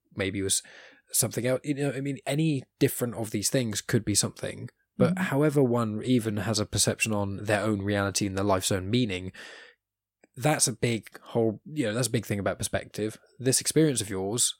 maybe was something else you know what I mean any different of these things could be something but however one even has a perception on their own reality and their life's own meaning that's a big whole you know that's a big thing about perspective this experience of yours